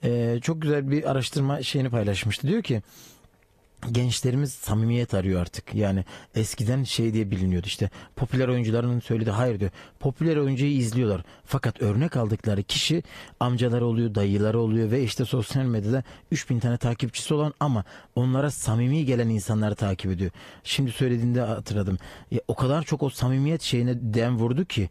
e, Çok güzel bir araştırma Şeyini paylaşmıştı diyor ki Gençlerimiz samimiyet arıyor artık. Yani eskiden şey diye biliniyordu işte. Popüler oyuncuların söyledi hayır diyor. Popüler oyuncuyu izliyorlar. Fakat örnek aldıkları kişi amcalar oluyor, dayıları oluyor. Ve işte sosyal medyada 3000 tane takipçisi olan ama onlara samimi gelen insanlar takip ediyor. Şimdi söylediğinde hatırladım. E, o kadar çok o samimiyet şeyine den vurdu ki.